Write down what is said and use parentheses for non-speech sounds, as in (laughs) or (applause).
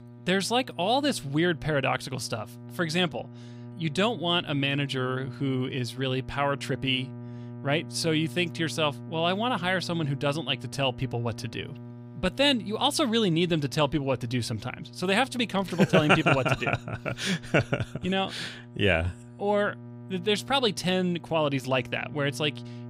there's like all this weird paradoxical stuff. For example, you don't want a manager who is really power trippy, right? So you think to yourself, well, I want to hire someone who doesn't like to tell people what to do. But then you also really need them to tell people what to do sometimes. So they have to be comfortable telling people (laughs) what to do. You know? Yeah. Or there's probably 10 qualities like that, where it's like